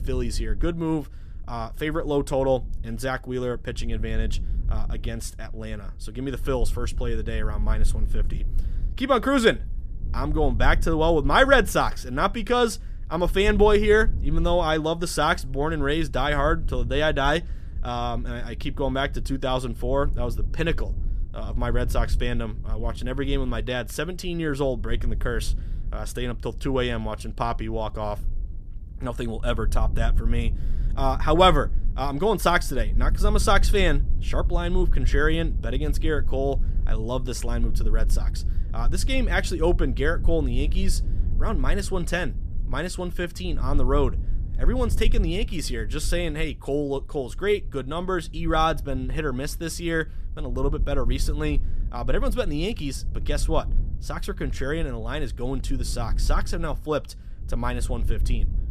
Phillies here. Good move. Uh, favorite low total. And Zach Wheeler pitching advantage uh, against Atlanta. So give me the Phillies. First play of the day around minus 150. Keep on cruising. I'm going back to the well with my Red Sox. And not because I'm a fanboy here, even though I love the Sox, born and raised, die hard till the day I die. Um, and I keep going back to 2004. That was the pinnacle uh, of my Red Sox fandom. Uh, watching every game with my dad, 17 years old, breaking the curse, uh, staying up till 2 a.m., watching Poppy walk off. Nothing will ever top that for me. Uh, however, uh, I'm going Sox today. Not because I'm a Sox fan. Sharp line move, contrarian, bet against Garrett Cole. I love this line move to the Red Sox. Uh, this game actually opened Garrett Cole and the Yankees around minus 110, minus 115 on the road. Everyone's taking the Yankees here. Just saying, hey, Cole Cole's great, good numbers. E Rod's been hit or miss this year. Been a little bit better recently, uh, but everyone's betting the Yankees. But guess what? Sox are contrarian, and the line is going to the Sox. Sox have now flipped to minus one fifteen.